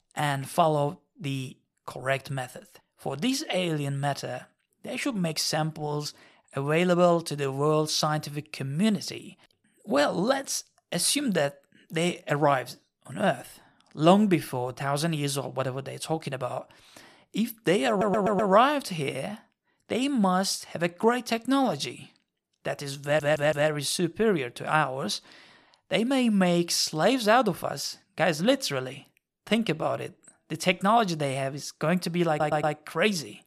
and follow the correct method. For this alien matter, they should make samples available to the world scientific community. Well, let's assume that they arrived on Earth long before thousand years or whatever they're talking about. If they arrived here, they must have a great technology. That is very superior to ours, they may make slaves out of us. Guys, literally, think about it. The technology they have is going to be like crazy.